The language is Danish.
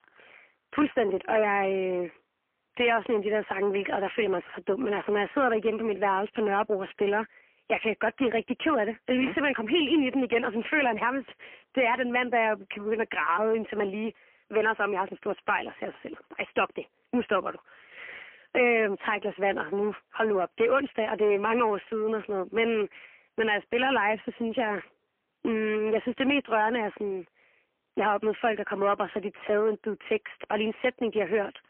Fuldstændigt, og jeg... Det er også en af de der sange, vi, og der føler man sig altså så dum. Men altså, når jeg sidder derhjemme på mit værelse på Nørrebro og spiller, jeg kan godt blive rigtig ked af det. Men det er lige simpelthen komme helt ind i den igen, og så føler jeg nærmest, det er den mand, der kan at græde, indtil man lige vender sig om, jeg har sådan et stort spejl, og ser sig selv. Ej, stop det. Nu stopper du. Øh, Træk glas vand, og så altså nu, hold nu op. Det er onsdag, og det er mange år siden, og sådan noget. Men, men når jeg spiller live, så synes jeg, mm, jeg synes, det mest rørende er sådan, jeg har oplevet folk, der er kommet op, og så har de taget en bid tekst, bare lige en sætning, de har hørt,